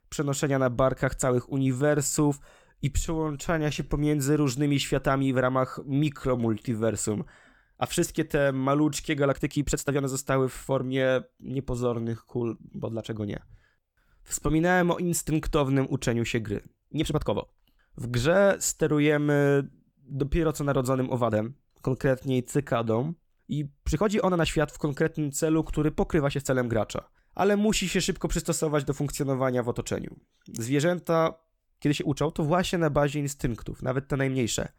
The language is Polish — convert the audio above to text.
przenoszenia na barkach całych uniwersów i przełączania się pomiędzy różnymi światami w ramach multiversum. A wszystkie te maluczkie galaktyki przedstawione zostały w formie niepozornych kul, bo dlaczego nie? Wspominałem o instynktownym uczeniu się gry. Nieprzypadkowo. W grze sterujemy dopiero co narodzonym owadem, konkretniej cykadą, i przychodzi ona na świat w konkretnym celu, który pokrywa się z celem gracza, ale musi się szybko przystosować do funkcjonowania w otoczeniu. Zwierzęta, kiedy się uczą, to właśnie na bazie instynktów, nawet te najmniejsze.